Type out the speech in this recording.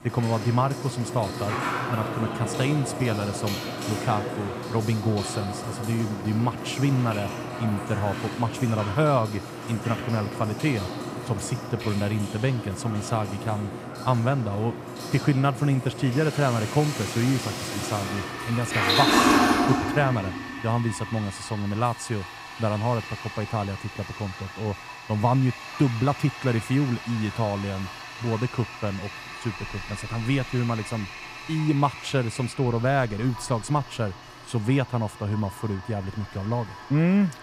det kommer vara Di Marco som startar, men att kunna kasta in spelare som Lukaku, Robin Gåsens, alltså det är ju det är matchvinnare, Inter, matchvinnare av hög internationell kvalitet som sitter på den där interbänken som Insagi kan använda. Och till skillnad från Inters tidigare tränare Conte så är ju faktiskt Insagi en ganska vass kupptränare, Det har han visat många säsonger med Lazio, där han har ett par Coppa Italia-titlar på kontot. Och de vann ju dubbla titlar i fjol i Italien, både kuppen och superkuppen Så att han vet ju hur man liksom, i matcher som står och väger, utslagsmatcher, så vet han ofta hur man får ut jävligt mycket av laget. Mm.